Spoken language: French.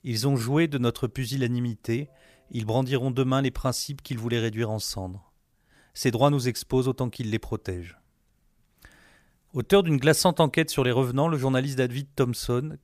Ils ont joué de notre pusillanimité, ils brandiront demain les principes qu'ils voulaient réduire en cendres. Ces droits nous exposent autant qu'ils les protègent. Auteur d'une glaçante enquête sur les revenants, le journaliste David Thompson,